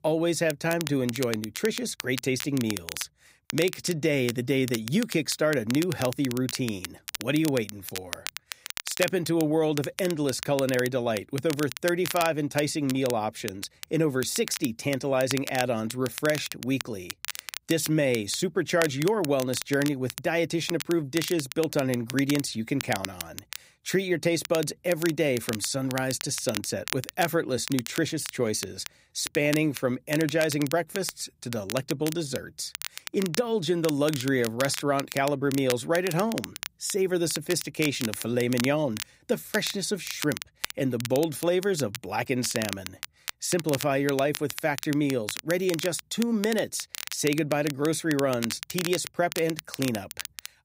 always have time to enjoy nutritious, great tasting meals. Make today the day that you kickstart a new healthy routine. What are you waiting for? Step into a world of endless culinary delight with over 35 enticing meal options and over 60 tantalizing add ons refreshed weekly. This May, supercharge your wellness journey with dietitian-approved dishes built on ingredients you can count on. Treat your taste buds every day from sunrise to sunset with effortless nutritious choices, spanning from energizing breakfasts to delectable desserts. Indulge in the luxury of restaurant-caliber meals right at home. Savor the sophistication of filet mignon, the freshness of shrimp, and the bold flavors of blackened salmon. Simplify your life with Factor meals, ready in just two minutes. Say goodbye to grocery runs, tedious prep, and cleanup.